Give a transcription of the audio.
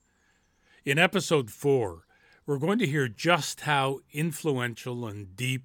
in episode 4 we're going to hear just how influential and